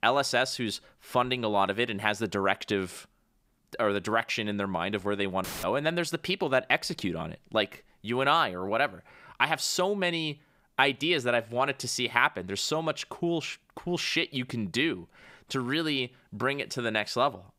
LSS who's funding a lot of it and has the directive or the direction in their mind of where they want go. And then there's the people that execute on it like you and I or whatever. I have so many ideas that I've wanted to see happen. There's so much cool cool shit you can do. To really bring it to the next level.